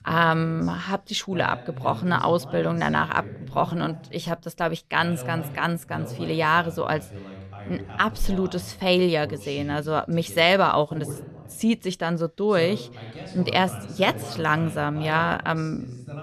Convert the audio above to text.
ähm, habe die Schule abgebrochen, eine Ausbildung danach abgebrochen. Und ich habe das, glaube ich, ganz, ganz, ganz, ganz viele Jahre so als ein absolutes Failure gesehen. Also, mich selber auch. Und das zieht sich dann so durch. Und erst jetzt langsam, ja, ähm,